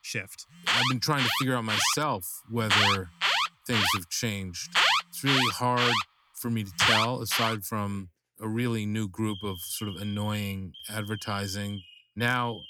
shift i've been trying to figure out myself whether things have changed it's really hard for me to tell aside from a really new group of sort of annoying advertising now